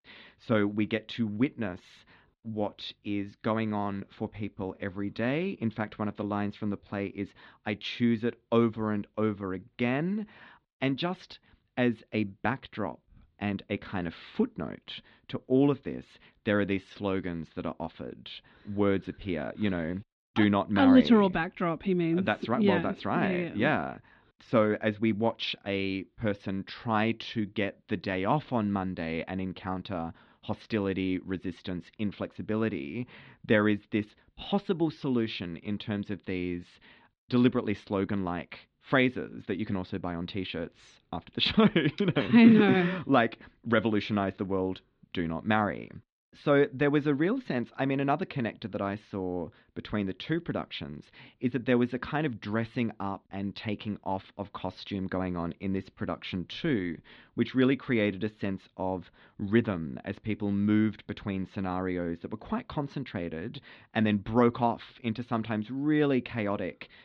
So we get to witness what is going on for people every day. In fact, one of the lines from the play is I choose it over and over again and just as a backdrop and a kind of footnote to all of this, there are these slogans that are offered. Words appear, you know, do a, not marry. A literal backdrop he means. That's right. Yeah. Well, that's right. Yeah. yeah. So as we watch a person try to get the day off on Monday and encounter Hostility, resistance, inflexibility. There is this possible solution in terms of these deliberately slogan-like phrases that you can also buy on T-shirts after the show. You know? I know, like revolutionise the world. Do not marry. So there was a real sense... I mean, another connector that I saw between the two productions is that there was a kind of dressing up and taking off of costume going on in this production too, which really created a sense of rhythm as people moved between scenarios that were quite concentrated and then broke off into sometimes really chaotic